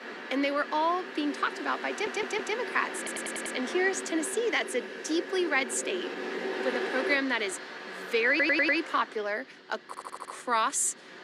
and they were all being talked about by democrats and here is tennessee that's a deeply red state with a program that is very popular across